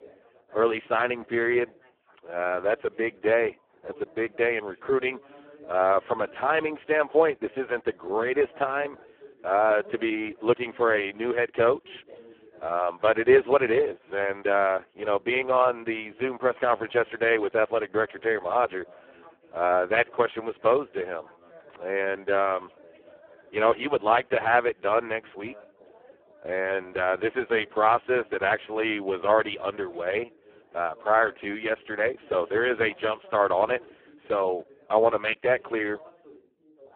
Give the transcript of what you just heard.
early signing period. Uh that's a big day. That's a big day in recruiting. Uh from a timing standpoint, this isn't the greatest time uh to be looking for a new head coach. Um but it is what it is. And uh you know, being on the Zoom press conference yesterday with Athletic Director Terry Mahajer, uh that question was posed to him. And um you know, he would like to have it done next week. And uh, this is a process that actually was already underway uh, prior to yesterday. So there is a jump start on it. So I want to make that clear